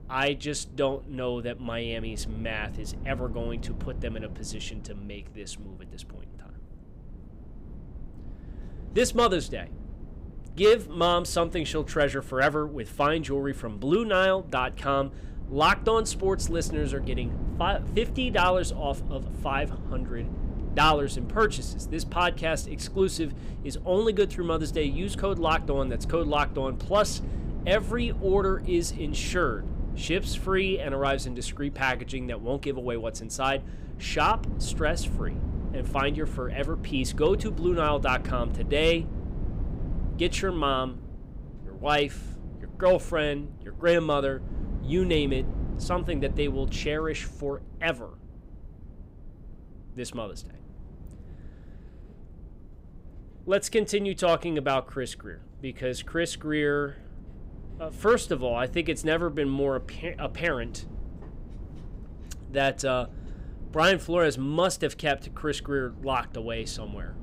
I just don't know that Miami's math is ever going to put them in a position to make this move at this point in time. This Mother's Day, give mom something she'll treasure forever with fine jewelry from Bluenile.com. Locked on sports listeners are getting $50 off of $500 in purchases. This podcast exclusive is only good through Mother's Day. Use code LOCKED ON. That's code LOCKED ON. Plus, every order is insured, ships free, and arrives in discreet packaging that won't give away what's inside. Shop stress free. And find your forever peace. Go to BlueNile.com today. Get your mom, your wife, your girlfriend, your grandmother, you name it, something that they will cherish forever this Mother's Day. Let's continue talking about Chris Greer because Chris Greer, uh, first of all, I think it's never been more appa- apparent that. Uh, brian flores must have kept chris greer locked away somewhere